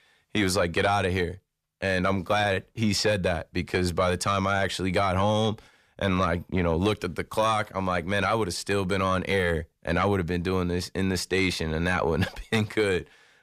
He was like, "Get out of here." And I'm glad he said that because by the time I actually got home. And like you know, looked at the clock. I'm like, man, I would have still been on air, and I would have been doing this in the station, and that wouldn't have been good.